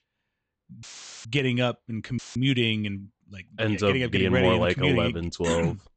getting up and commuting and like ends yeah, up, getting up getting being ready more and like commuting. 11 12